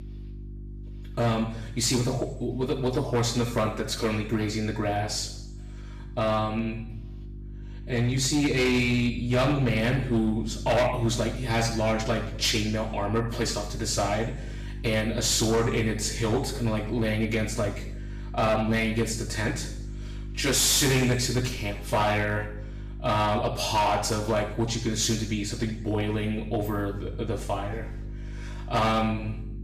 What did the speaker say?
Um, you see, with the with, a, with a horse in the front that's currently grazing the grass, um, and you see a young man who's who's like has large like chainmail armor placed off to the side, and a sword in its hilt, kind of like laying against like um, laying against the tent, just sitting next to the campfire, um, a pot of like what you can assume to be something boiling over the, the fire. Um,